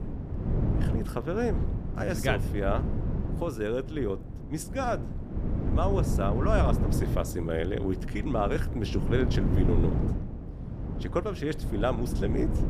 החליט חברים, אייסופיה חוזרת להיות מסגד. ומה הוא עשה? הוא לא הרס את הפסיפסים האלה, הוא התקין מערכת משוכללת של וילונות. שכל פעם שיש תפילה מוסלמית,